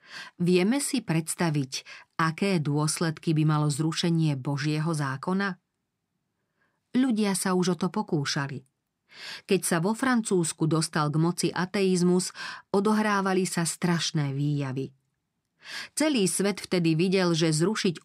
Vieme si predstaviť, aké dôsledky by malo zrušenie Božieho zákona? Ľudia sa už o to pokúšali. Keď sa vo Francúzsku dostal k moci ateizmus, odohrávali sa strašné výjavy. Celý svet vtedy videl, že zrušiť